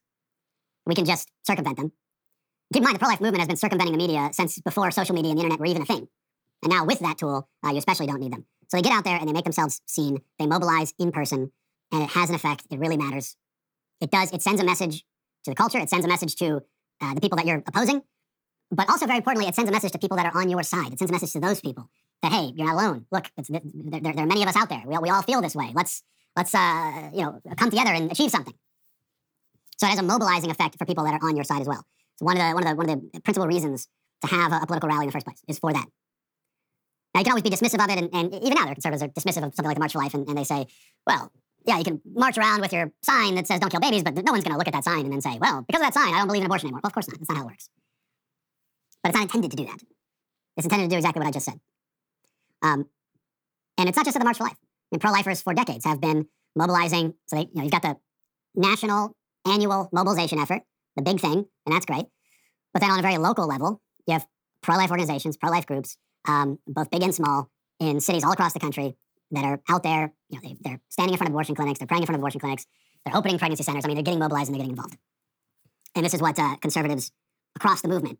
We can just circumvent them. Keep in mind, the pro life movement has been circumventing the media since before social media and the internet were even a thing. And now, with that tool, uh, you especially don't need them. So they get out there and they make themselves seen, they mobilize in person, and it has an effect. It really matters. It does, it sends a message to the culture, it sends a message to uh, the people that you're opposing, but also very importantly, it sends a message to people that are on your side. It sends a message to those people that hey, you're not alone. Look, it's th- th- there, there, there are many of us out there. We all, we all feel this way. Let's, let's uh, you know come together and achieve something. So it has a mobilizing effect for people that are on your side as well. It's one of the one of the one of the principal reasons to have a, a political rally in the first place is for that. Now you can always be dismissive of it, and, and even now there are conservatives are dismissive of something like the March for Life, and, and they say, Well, yeah, you can march around with your sign that says don't kill babies, but th- no one's gonna look at that sign and then say, Well, because of that sign, I don't believe in abortion anymore. Well, of course not. That's not how it works. But it's not intended to do that. It's intended to do exactly what I just said. Um, and it's not just at the March for Life. And pro-lifers for decades have been mobilizing so they you know you've got the national annual mobilization effort the big thing and that's great but then on a very local level you have pro-life organizations pro-life groups um, both big and small in cities all across the country that are out there you know they're standing in front of abortion clinics they're praying in front of abortion clinics they're opening pregnancy centers. I mean, they're getting mobilized and they're getting involved. And this is what uh, conservatives across the movement